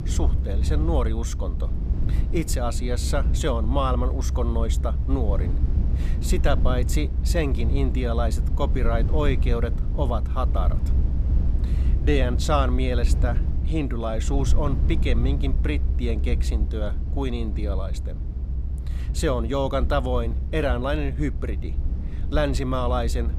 suhteellisen nuori uskonto. Itse asiassa se on maailman uskonnoista nuorin. Sitä paitsi senkin intialaiset copyright-oikeudet ovat hatarat. D.N. Saan mielestä hindulaisuus on pikemminkin brittien keksintöä kuin intialaisten. Se on joukan tavoin eräänlainen hybridi länsimaalaisen